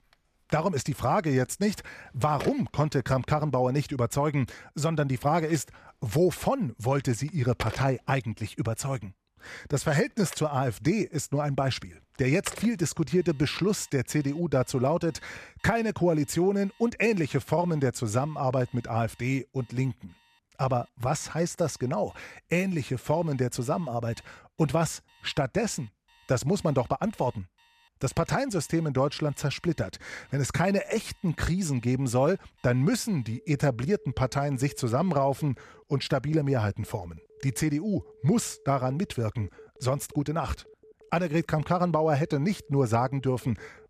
Darum ist die Frage jetzt nicht, warum konnte Kramp-Karrenbauer nicht überzeugen, sondern die Frage ist, wovon wollte sie ihre Partei eigentlich überzeugen? Das Verhältnis zur AfD ist nur ein Beispiel. Der jetzt viel diskutierte Beschluss der CDU dazu lautet, keine Koalitionen und ähnliche Formen der Zusammenarbeit mit AfD und Linken. Aber was heißt das genau? Ähnliche Formen der Zusammenarbeit. Und was stattdessen? Das muss man doch beantworten. Das Parteiensystem in Deutschland zersplittert. Wenn es keine echten Krisen geben soll, dann müssen die etablierten Parteien sich zusammenraufen und stabile Mehrheiten formen. Die CDU muss daran mitwirken, sonst gute Nacht. Annegret Kramp-Karrenbauer hätte nicht nur sagen dürfen,